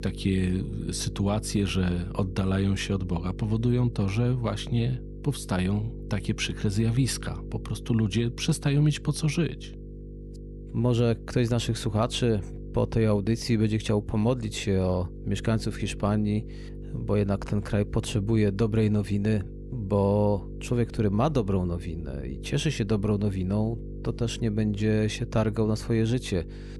takie sytuacje, że oddalają się od Boga, powodują to, że właśnie powstają takie przykre zjawiska. Po prostu ludzie przestają mieć po co żyć. Może ktoś z naszych słuchaczy po tej audycji będzie chciał pomodlić się o mieszkańców Hiszpanii, bo jednak ten kraj potrzebuje dobrej nowiny, bo człowiek, który ma dobrą nowinę i cieszy się dobrą nowiną, to też nie będzie się targał na swoje życie.